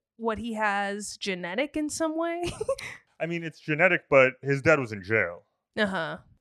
what he has genetic in some way. I mean it's genetic, but his dad was in jail. Uh-huh.